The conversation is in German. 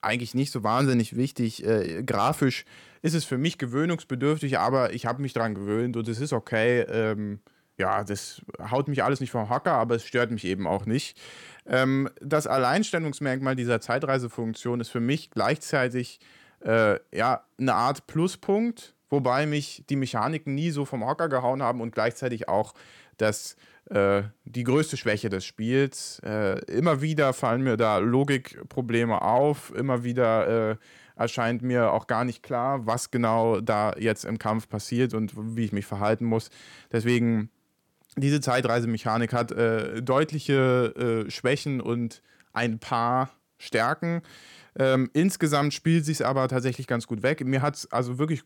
eigentlich nicht so wahnsinnig wichtig. Äh, grafisch ist es für mich gewöhnungsbedürftig, aber ich habe mich daran gewöhnt und es ist okay. Ähm, ja, das haut mich alles nicht vom Hocker, aber es stört mich eben auch nicht. Ähm, das Alleinstellungsmerkmal dieser Zeitreisefunktion ist für mich gleichzeitig. Ja, eine Art Pluspunkt, wobei mich die Mechaniken nie so vom Hocker gehauen haben und gleichzeitig auch das, äh, die größte Schwäche des Spiels. Äh, immer wieder fallen mir da Logikprobleme auf, immer wieder äh, erscheint mir auch gar nicht klar, was genau da jetzt im Kampf passiert und wie ich mich verhalten muss. Deswegen, diese Zeitreisemechanik hat äh, deutliche äh, Schwächen und ein paar... Stärken. Ähm, insgesamt spielt sich es aber tatsächlich ganz gut weg. Mir hat es also wirklich